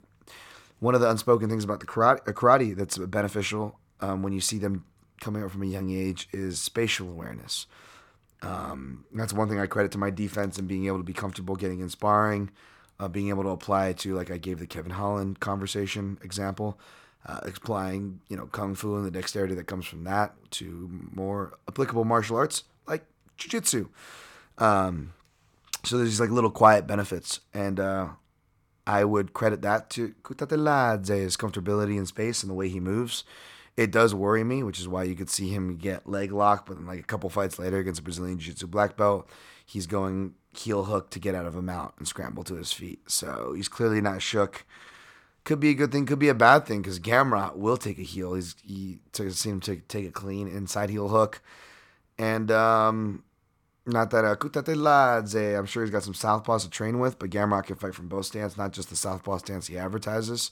one of the unspoken things about the karate, karate that's beneficial um, when you see them coming out from a young age is spatial awareness. Um, that's one thing I credit to my defense and being able to be comfortable getting in sparring, uh, being able to apply it to like I gave the Kevin Holland conversation example, uh, applying you know kung fu and the dexterity that comes from that to more applicable martial arts like jiu jitsu. Um, so there's just like little quiet benefits and. Uh, i would credit that to his comfortability in space and the way he moves it does worry me which is why you could see him get leg locked but in like a couple fights later against a brazilian jiu-jitsu black belt he's going heel hook to get out of a mount and scramble to his feet so he's clearly not shook could be a good thing could be a bad thing because gamra will take a heel he's he, to seen him to take a clean inside heel hook and um not that uh, I'm sure he's got some southpaws to train with, but Gamrock can fight from both stands, not just the southpaw stance he advertises.